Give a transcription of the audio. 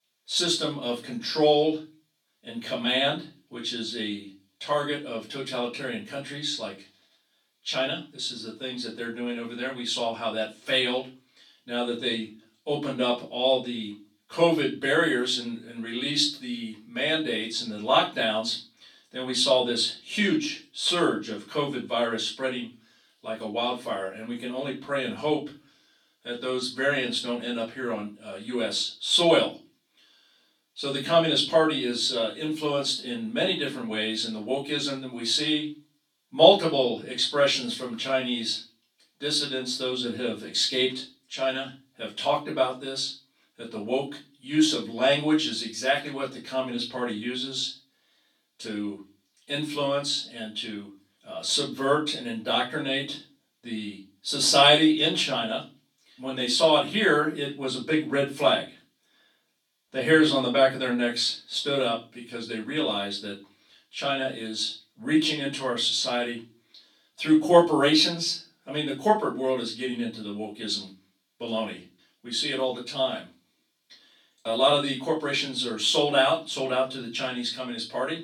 system of control and command, which is a target of totalitarian countries like China. This is the things that they're doing over there. We saw how that failed now that they opened up all the COVID barriers and, and released the mandates and the lockdowns, then we saw this huge surge of COVID virus spreading like a wildfire. And we can only pray and hope that those variants don't end up here on uh, US soil. So the Communist Party is uh, influenced in many different ways in the wokeism that we see. Multiple expressions from Chinese dissidents, those that have escaped China, have talked about this. That the woke use of language is exactly what the Communist Party uses to influence and to uh, subvert and indoctrinate the society in China. When they saw it here, it was a big red flag. The hairs on the back of their necks stood up because they realized that China is reaching into our society through corporations. I mean, the corporate world is getting into the wokeism baloney, we see it all the time a lot of the corporations are sold out sold out to the chinese communist party